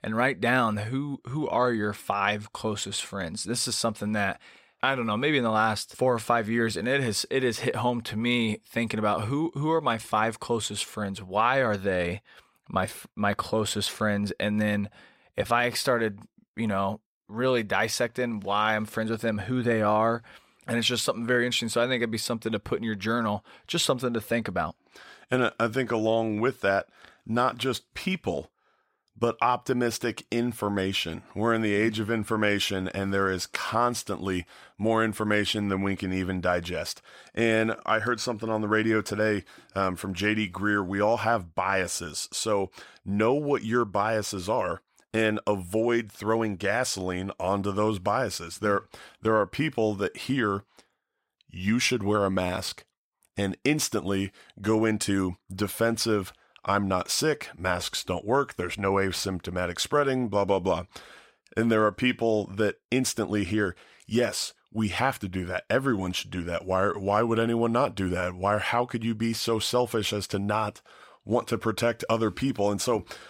and write down who who are your five closest friends. This is something that I don't know maybe in the last four or five years, and it has it has hit home to me thinking about who who are my five closest friends. Why are they? my my closest friends and then if i started you know really dissecting why i'm friends with them who they are and it's just something very interesting so i think it'd be something to put in your journal just something to think about and i think along with that not just people but optimistic information we 're in the age of information, and there is constantly more information than we can even digest and I heard something on the radio today um, from JD Greer. We all have biases, so know what your biases are and avoid throwing gasoline onto those biases there There are people that hear you should wear a mask and instantly go into defensive. I'm not sick. Masks don't work. There's no asymptomatic spreading. Blah blah blah. And there are people that instantly hear, "Yes, we have to do that. Everyone should do that. Why? Why would anyone not do that? Why? How could you be so selfish as to not want to protect other people?" And so,